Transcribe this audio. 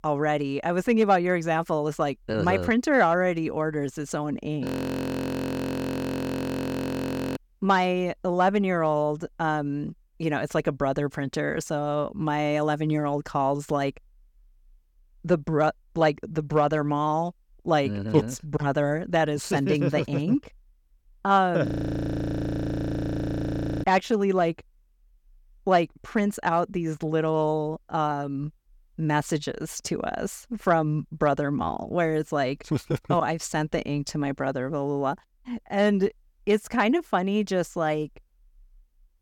already i was thinking about your example it's like uh-huh. my printer already orders its own ink my 11 year old um, you know it's like a brother printer so my 11 year old calls like the brother like the brother mall like uh-huh. it's brother that is sending the ink um, actually like like prints out these little um, messages to us from Brother Mall where it's like, oh, I've sent the ink to my brother, blah blah blah. And it's kind of funny just like,